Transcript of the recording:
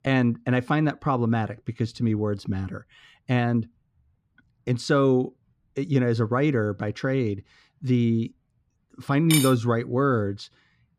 And, and I find that problematic because to me words matter. And and so you know, as a writer by trade, the finding those right words.